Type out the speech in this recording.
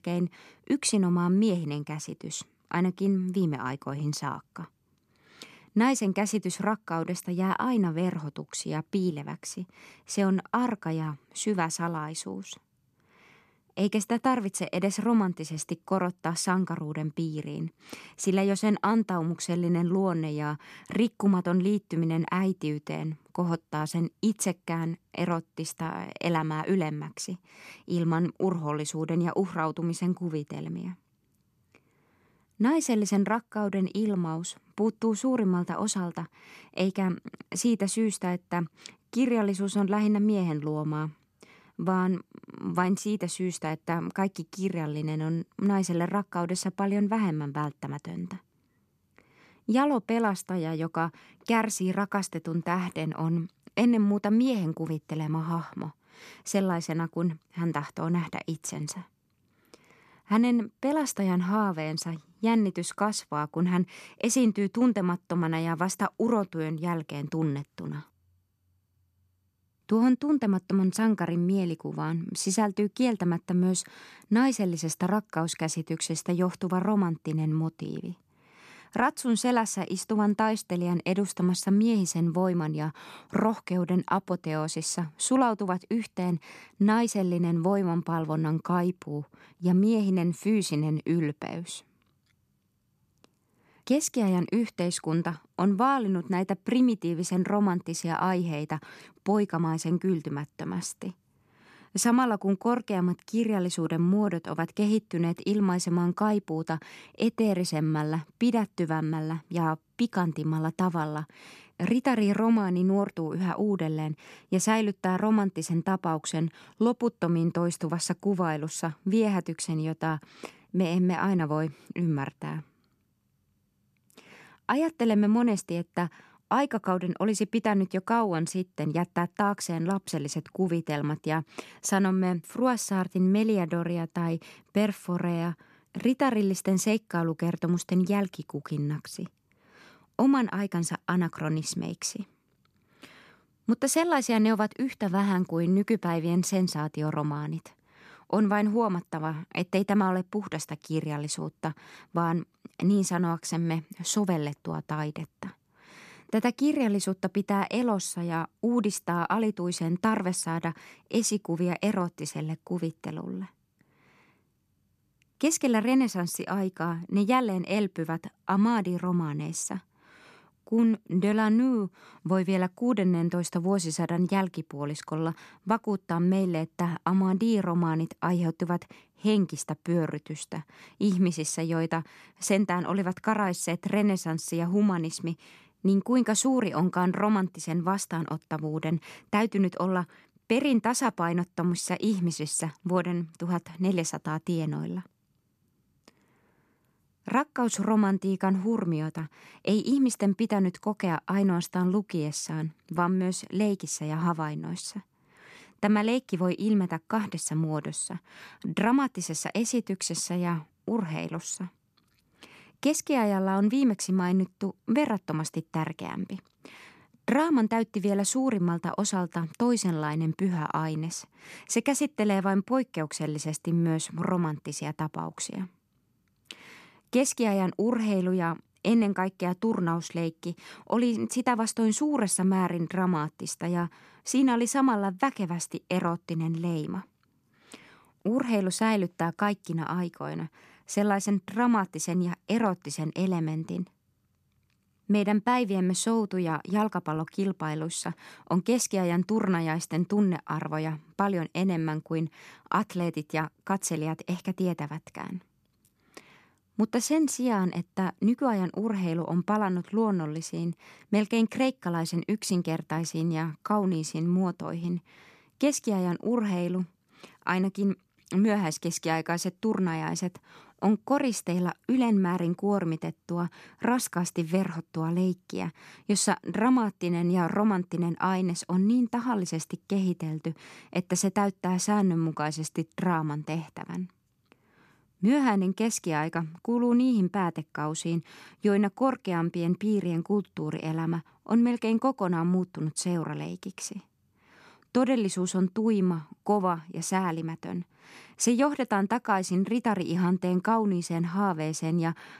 yksinomaan miehinen käsitys, ainakin viime aikoihin saakka. Naisen käsitys rakkaudesta jää aina verhotuksi ja piileväksi. Se on arka ja syvä salaisuus. Eikä sitä tarvitse edes romanttisesti korottaa sankaruuden piiriin, sillä jo sen antaumuksellinen luonne ja rikkumaton liittyminen äitiyteen kohottaa sen itsekään erottista elämää ylemmäksi ilman urhollisuuden ja uhrautumisen kuvitelmia. Naisellisen rakkauden ilmaus puuttuu suurimmalta osalta, eikä siitä syystä, että kirjallisuus on lähinnä miehen luomaa, vaan vain siitä syystä, että kaikki kirjallinen on naiselle rakkaudessa paljon vähemmän välttämätöntä. Jalo pelastaja, joka kärsii rakastetun tähden, on ennen muuta miehen kuvittelema hahmo, sellaisena kuin hän tahtoo nähdä itsensä. Hänen pelastajan haaveensa jännitys kasvaa, kun hän esiintyy tuntemattomana ja vasta urotyön jälkeen tunnettuna. Tuohon tuntemattoman sankarin mielikuvaan sisältyy kieltämättä myös naisellisesta rakkauskäsityksestä johtuva romanttinen motiivi. Ratsun selässä istuvan taistelijan edustamassa miehisen voiman ja rohkeuden apoteosissa sulautuvat yhteen naisellinen voimanpalvonnan kaipuu ja miehinen fyysinen ylpeys. Keskiajan yhteiskunta on vaalinut näitä primitiivisen romanttisia aiheita poikamaisen kyltymättömästi. Samalla kun korkeammat kirjallisuuden muodot ovat kehittyneet ilmaisemaan kaipuuta eteerisemmällä, pidättyvämmällä ja pikantimmalla tavalla, ritari romaani nuortuu yhä uudelleen ja säilyttää romanttisen tapauksen loputtomiin toistuvassa kuvailussa viehätyksen, jota me emme aina voi ymmärtää. Ajattelemme monesti, että aikakauden olisi pitänyt jo kauan sitten jättää taakseen lapselliset kuvitelmat ja sanomme Fruassaartin Meliadoria tai Perforea ritarillisten seikkailukertomusten jälkikukinnaksi, oman aikansa anakronismeiksi. Mutta sellaisia ne ovat yhtä vähän kuin nykypäivien sensaatioromaanit. On vain huomattava, ettei tämä ole puhdasta kirjallisuutta, vaan niin sanoaksemme sovellettua taidetta. Tätä kirjallisuutta pitää elossa ja uudistaa alituisen tarve saada esikuvia erottiselle kuvittelulle. Keskellä renessanssiaikaa ne jälleen elpyvät amadi-romaneissa. Kun Delany voi vielä 16. vuosisadan jälkipuoliskolla vakuuttaa meille, että Amadi-romaanit aiheuttivat henkistä pyörytystä ihmisissä, joita sentään olivat karaisseet renesanssi ja humanismi, niin kuinka suuri onkaan romanttisen vastaanottavuuden täytynyt olla perin tasapainottomissa ihmisissä vuoden 1400 tienoilla? Rakkausromantiikan hurmiota ei ihmisten pitänyt kokea ainoastaan lukiessaan, vaan myös leikissä ja havainnoissa. Tämä leikki voi ilmetä kahdessa muodossa, dramaattisessa esityksessä ja urheilussa. Keskiajalla on viimeksi mainittu verrattomasti tärkeämpi. Draaman täytti vielä suurimmalta osalta toisenlainen pyhä aines. Se käsittelee vain poikkeuksellisesti myös romanttisia tapauksia. Keskiajan urheilu ja ennen kaikkea turnausleikki oli sitä vastoin suuressa määrin dramaattista ja siinä oli samalla väkevästi erottinen leima. Urheilu säilyttää kaikkina aikoina sellaisen dramaattisen ja erottisen elementin. Meidän päiviemme soutuja ja jalkapallokilpailuissa on keskiajan turnajaisten tunnearvoja paljon enemmän kuin atleetit ja katselijat ehkä tietävätkään mutta sen sijaan että nykyajan urheilu on palannut luonnollisiin melkein kreikkalaisen yksinkertaisiin ja kauniisiin muotoihin keskiajan urheilu ainakin myöhäiskeskiaikaiset turnajaiset on koristeilla ylenmäärin kuormitettua raskaasti verhottua leikkiä jossa dramaattinen ja romanttinen aines on niin tahallisesti kehitelty että se täyttää säännönmukaisesti draaman tehtävän Myöhäinen keskiaika kuuluu niihin päätekausiin, joina korkeampien piirien kulttuurielämä on melkein kokonaan muuttunut seuraleikiksi. Todellisuus on tuima, kova ja säälimätön. Se johdetaan takaisin ritariihanteen kauniiseen haaveeseen ja